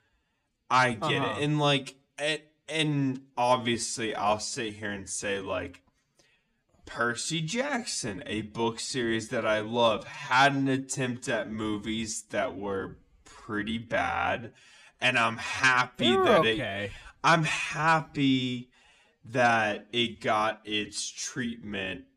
I get uh-huh. it. And, like, and, and obviously I'll sit here and say, like, Percy Jackson, a book series that I love, had an attempt at movies that were pretty bad, and I'm happy You're that okay. it, I'm happy. That it got its treatment